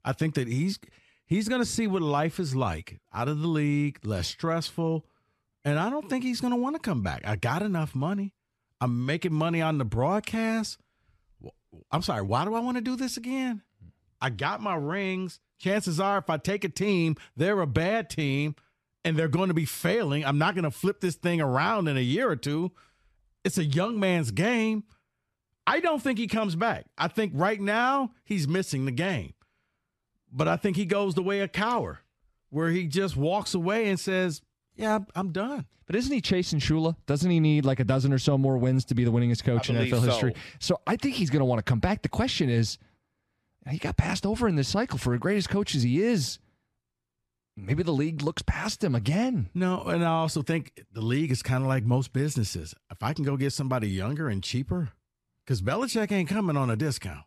I think that he's he's going to see what life is like out of the league, less stressful. And I don't think he's going to want to come back. I got enough money. I'm making money on the broadcast. I'm sorry. Why do I want to do this again? i got my rings chances are if i take a team they're a bad team and they're going to be failing i'm not going to flip this thing around in a year or two it's a young man's game i don't think he comes back i think right now he's missing the game but i think he goes the way of coward where he just walks away and says yeah i'm done but isn't he chasing shula doesn't he need like a dozen or so more wins to be the winningest coach in nfl so. history so i think he's going to want to come back the question is he got passed over in this cycle for the greatest coach as he is. Maybe the league looks past him again. No, and I also think the league is kind of like most businesses. If I can go get somebody younger and cheaper, because Belichick ain't coming on a